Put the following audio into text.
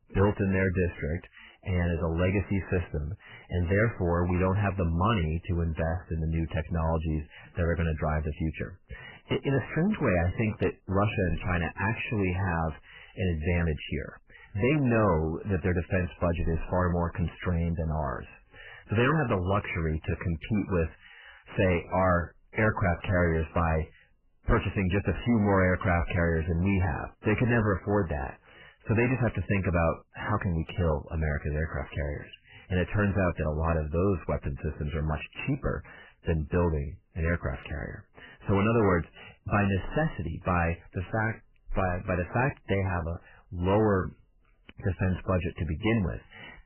built in their district and is a legacy system. And therefore, we don't have the money to invest in the new technologies that are going to drive the future. In a strange way, I think that Russia and China actually have an advantage here. They know that their defense budget is far more constrained than ours. So they don't have the luxury to compete with say our aircraft carriers by purchasing just a few more aircraft carriers than we have. They could never afford that. So they just have to think about how can we kill America's aircraft carriers? And it turns out that a lot of those weapon systems are much cheaper than building an aircraft carrier. So in other words, by necessity, by the fact by by the fact that they have a lower defense budget to begin with,